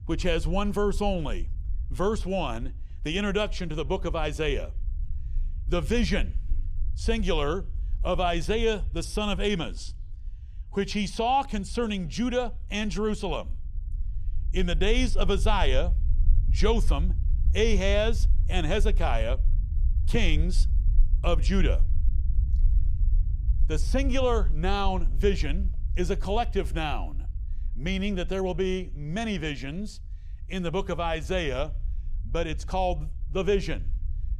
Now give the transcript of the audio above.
which has one verse only. Verse one, the introduction to the book of Isaiah. The vision, singular, of isaiah the son of amos which he saw concerning judah and jerusalem in the days of isaiah jotham ahaz and hezekiah kings of judah the singular noun vision is a collective noun meaning that there will be many visions in the book of isaiah but it's called the vision